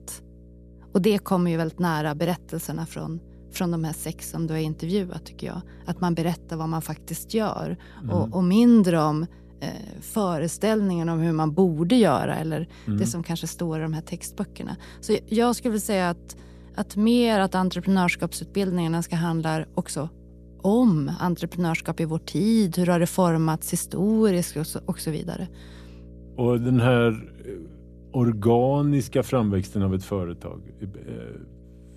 Och det kommer ju väldigt nära berättelserna från, från de här sex som du har intervjuat tycker jag. Att man berättar vad man faktiskt gör mm. och, och mindre om Eh, föreställningen om hur man borde göra eller mm. det som kanske står i de här textböckerna. Så jag skulle vilja säga att att mer att entreprenörskapsutbildningarna ska handla också om entreprenörskap i vår tid, hur har det formats historiskt och så, och så vidare. Och den här organiska framväxten av ett företag eh,